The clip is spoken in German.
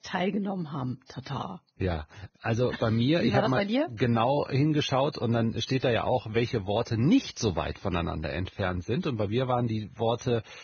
teilgenommen haben. Tata. Ja, also bei mir, ich habe genau hingeschaut und dann steht da ja auch, welche Worte nicht so weit voneinander entfernt sind. Und bei mir waren die Worte